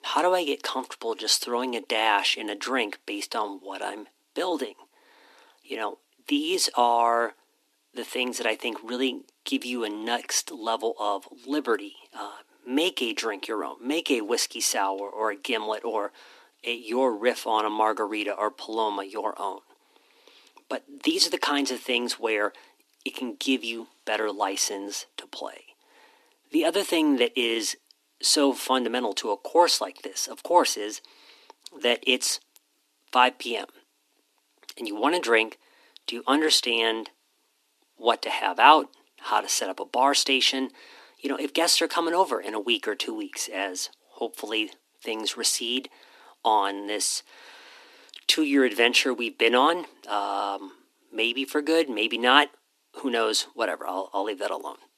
how do I get comfortable just throwing a dash in a drink based on what I'm building? You know, these are the things that I think really give you a next level of liberty. Uh, make a drink your own. Make a whiskey sour or a gimlet or a, your riff on a margarita or paloma your own. But these are the kinds of things where it can give you better license to play. The other thing that is so fundamental to a course like this, of course, is that it's 5 p.m. and you want drink to drink. Do you understand what to have out, how to set up a bar station? You know, if guests are coming over in a week or two weeks, as hopefully things recede on this two year adventure we've been on, um, maybe for good, maybe not, who knows, whatever, I'll, I'll leave that alone.